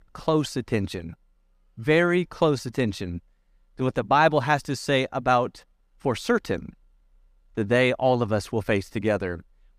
close attention, very close attention to what the Bible has to say about for certain the day all of us will face together.